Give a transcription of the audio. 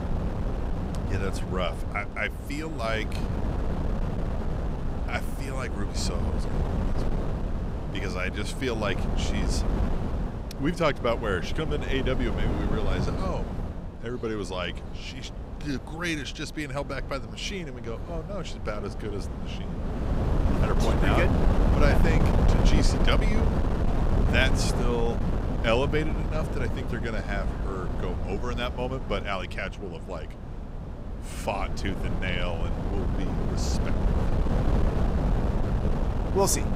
Yeah, that's rough. I, I feel like I feel like Ruby Soho is going to win this one because I just feel like she's we've talked about where she comes in aw and maybe we realize oh everybody was like she's the greatest just being held back by the machine and we go oh no she's about as good as the machine mm-hmm. at her point now but yeah. I think to GCw that's still elevated enough that I think they're gonna have her go over in that moment but Allie catch will have like fought tooth and nail and will be respected if you will we'll see